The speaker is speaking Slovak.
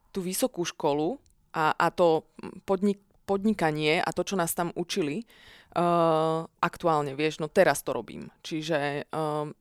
tú vysokú školu a, a to podnik- podnikanie a to, čo nás tam učili, e, aktuálne, vieš, no teraz to robím. Čiže